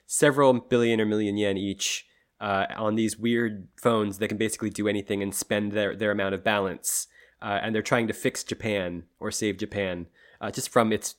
several billion or million yen each uh, on these weird phones that can basically do anything and spend their their amount of balance. Uh, and they're trying to fix Japan or save Japan uh, just from its